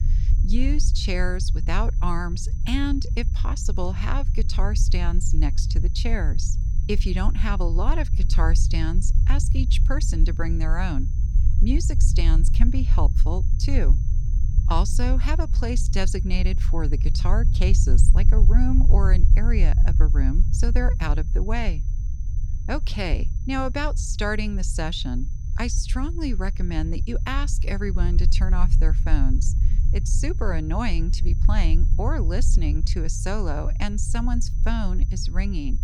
Use chairs without arms and, if possible, have guitar stands next to the chairs. If you don't have a lot of guitar stands, ask each person to bring their own. Music stands can be helpful too. Also, have a place designated for the guitar cases, like a room or an area of a room, so they're out of the way. Okay, now about starting the session. I strongly recommend that you ask everyone to turn off their phones. It's super annoying to be playing or listening to a solo and someone's phone is ringing